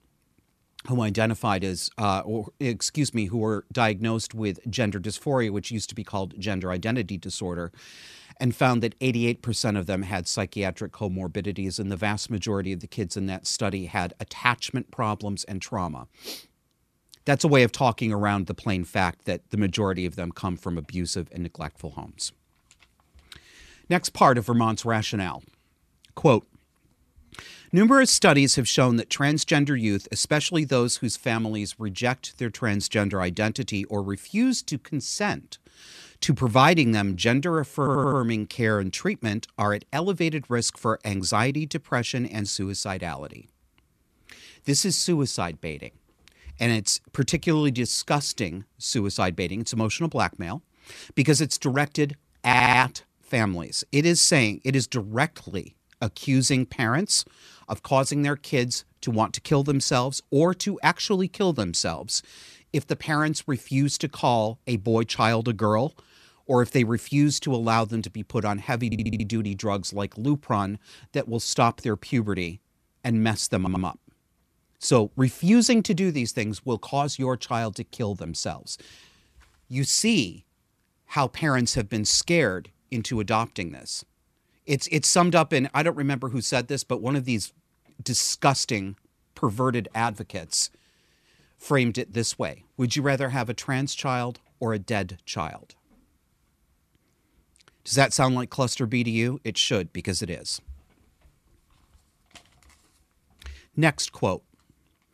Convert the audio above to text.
who identified as, uh, or excuse me, who were diagnosed with gender dysphoria, which used to be called gender identity disorder and found that 88% of them had psychiatric comorbidities and the vast majority of the kids in that study had attachment problems and trauma that's a way of talking around the plain fact that the majority of them come from abusive and neglectful homes next part of vermont's rationale quote numerous studies have shown that transgender youth especially those whose families reject their transgender identity or refuse to consent to providing them gender affirming care and treatment are at elevated risk for anxiety, depression, and suicidality. This is suicide baiting, and it's particularly disgusting suicide baiting. It's emotional blackmail because it's directed at families. It is saying, it is directly accusing parents of causing their kids to want to kill themselves or to actually kill themselves if the parents refuse to call a boy child a girl or if they refuse to allow them to be put on heavy duty drugs like lupron that will stop their puberty and mess them up. So refusing to do these things will cause your child to kill themselves. You see how parents have been scared into adopting this. It's it's summed up in I don't remember who said this but one of these disgusting perverted advocates framed it this way. Would you rather have a trans child or a dead child? Does that sound like cluster B to you? It should because it is. Next quote